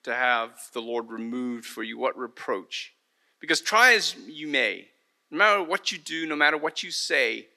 to have the Lord removed for you. What reproach? Because try as you may, no matter what you do, no matter what you say,